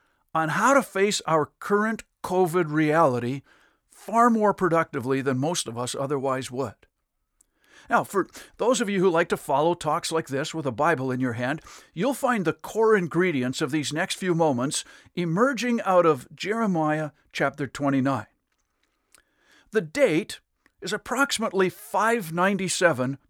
on how to face our current covid reality far more productively than most of us otherwise would. now for those of you who like to follow talks like this with a bible in your hand you'll find the core ingredients of these next few moments emerging out of jeremiah chapter twenty nine the date. Is approximately 597